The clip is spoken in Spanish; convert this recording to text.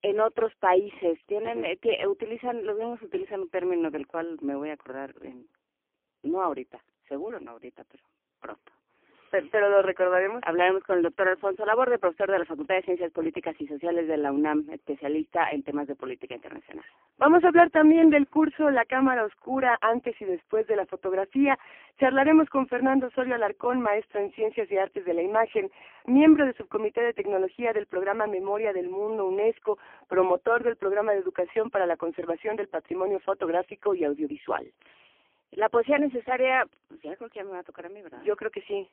en otros países. Tienen, uh-huh. t- utilizan, los mismos utilizan un término del cual me voy a acordar en no ahorita, seguro no ahorita, pero pronto. Pero, pero lo recordaremos. Hablaremos con el doctor Alfonso Laborde, profesor de la Facultad de Ciencias Políticas y Sociales de la UNAM, especialista en temas de política internacional. Vamos a hablar también del curso La Cámara Oscura, antes y después de la fotografía. Charlaremos con Fernando Osorio Alarcón, maestro en Ciencias y Artes de la Imagen, miembro del Subcomité de Tecnología del Programa Memoria del Mundo, UNESCO, promotor del Programa de Educación para la Conservación del Patrimonio Fotográfico y Audiovisual. La poesía necesaria, ya creo que ya me va a tocar a mí, ¿verdad? Yo creo que sí,